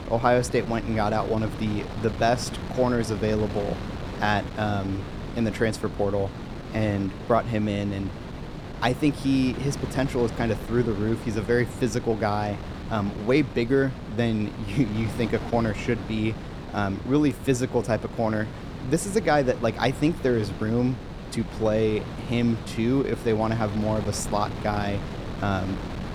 Ohio State went and got out one of the the best corners available at um, in the transfer portal and brought him in and. I think he his potential is kind of through the roof. He's a very physical guy, um, way bigger than you, you think a corner should be. Um, really physical type of corner. This is a guy that like I think there is room to play him too if they want to have more of a slot guy um,